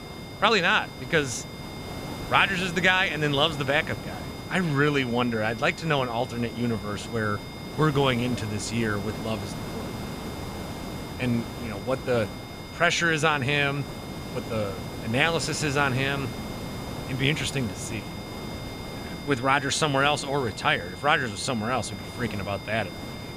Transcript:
Probably not because. Rodgers is the guy, and then Love's the backup guy. I really wonder. I'd like to know an alternate universe where we're going into this year with Love as the quarterback, and you know what the pressure is on him, what the analysis is on him. It'd be interesting to see with Rodgers somewhere else or retired. If Rodgers was somewhere else, we'd be freaking about that every day.